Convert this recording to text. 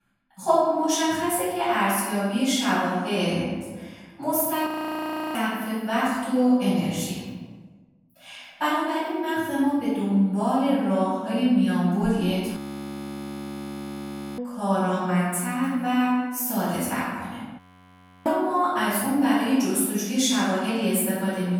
مشخصه که ارزیابی شواهد مستلزم صرف وقت و انرژیه. بنابراین مغز ما به دنبال راه های میانبوریه تا این کارآمدتر و ساده تر کنه. واقع ما از اون برای جستجوی شواهدی استفاده می